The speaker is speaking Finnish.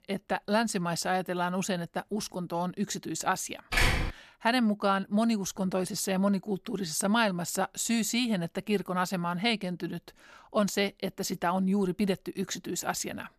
että länsimaissa ajatellaan usein, että uskonto on yksityisasia. Hänen mukaan moniuskontoisessa ja monikulttuurisessa maailmassa syy siihen, että kirkon asema on heikentynyt, on se, että sitä on juuri pidetty yksityisasiana,